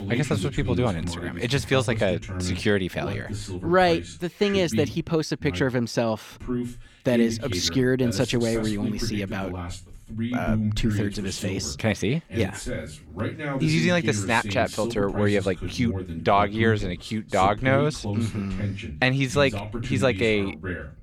I guess that's what people do on Instagram. It just feels like a security failure. Right. The thing is that he posts a picture of himself that is obscured in such a way where you only see about uh, two thirds of his face. Can I see? Yeah. He's using like the Snapchat filter where you have like cute dog ears and a cute dog nose mm-hmm. and he's like he's like a